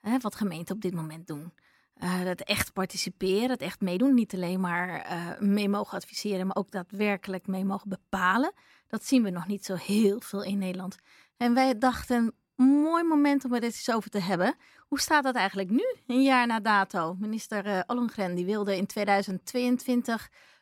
Hè, wat gemeenten op dit moment doen, uh, dat echt participeren, dat echt meedoen, niet alleen maar uh, mee mogen adviseren, maar ook daadwerkelijk mee mogen bepalen, dat zien we nog niet zo heel veel in Nederland. En wij dachten. Een mooi moment om er iets over te hebben. Hoe staat dat eigenlijk nu, een jaar na dato? Minister Allengren die wilde in 2022